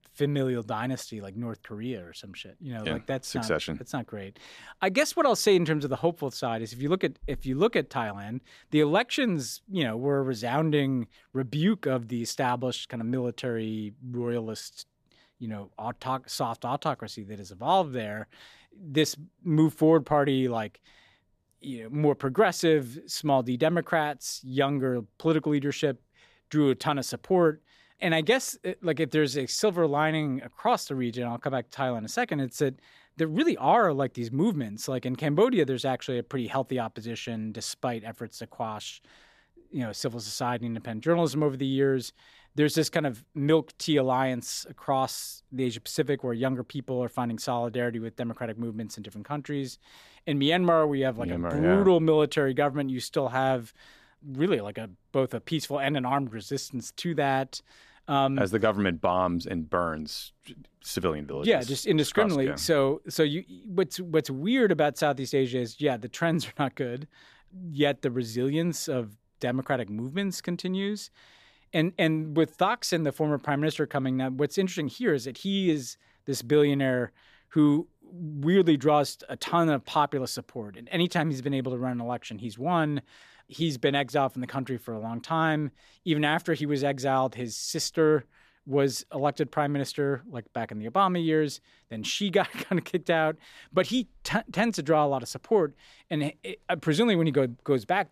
Familial dynasty like North Korea or some shit, you know, yeah, like that's succession. It's not, not great. I guess what I'll say in terms of the hopeful side is if you look at if you look at Thailand, the elections, you know, were a resounding rebuke of the established kind of military royalist, you know, autoc- soft autocracy that has evolved there. This move forward party, like you know, more progressive, small D Democrats, younger political leadership, drew a ton of support. And I guess, like, if there's a silver lining across the region, I'll come back to Thailand in a second, it's that there really are, like, these movements. Like, in Cambodia, there's actually a pretty healthy opposition despite efforts to quash, you know, civil society and independent journalism over the years. There's this kind of milk tea alliance across the Asia Pacific where younger people are finding solidarity with democratic movements in different countries. In Myanmar, we have, like, Myanmar, a brutal yeah. military government. You still have really like a both a peaceful and an armed resistance to that um, as the government bombs and burns civilian villages yeah just indiscriminately so so you what's what's weird about southeast asia is yeah the trends are not good yet the resilience of democratic movements continues and and with thaksin the former prime minister coming now what's interesting here is that he is this billionaire who Weirdly draws a ton of populist support, and anytime he's been able to run an election, he's won. He's been exiled from the country for a long time. Even after he was exiled, his sister was elected prime minister, like back in the Obama years. Then she got kind of kicked out. But he t- tends to draw a lot of support, and it, presumably, when he go, goes back,